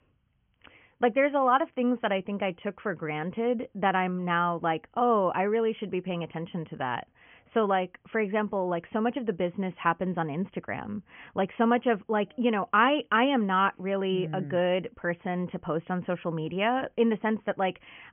like there's a lot of things that I think I took for granted that I'm now like, "Oh, I really should be paying attention to that." So like, for example, like so much of the business happens on Instagram. Like so much of like, you know, I I am not really mm. a good person to post on social media in the sense that like